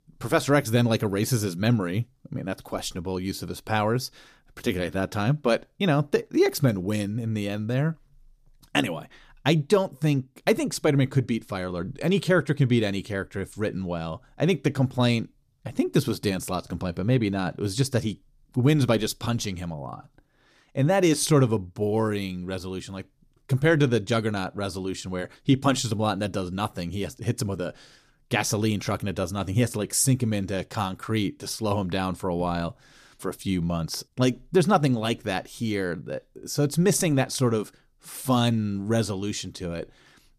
Professor X then like erases his memory. I mean, that's questionable use of his powers, particularly at that time. But you know, the, the X Men win in the end there. Anyway i don't think i think spider-man could beat fire lord any character can beat any character if written well i think the complaint i think this was dan slot's complaint but maybe not it was just that he wins by just punching him a lot and that is sort of a boring resolution like compared to the juggernaut resolution where he punches him a lot and that does nothing he hits him with a gasoline truck and it does nothing he has to like sink him into concrete to slow him down for a while for a few months like there's nothing like that here That so it's missing that sort of fun resolution to it.